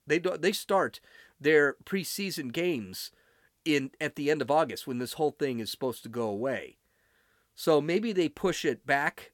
they, do, they start their preseason games. In at the end of August, when this whole thing is supposed to go away, so maybe they push it back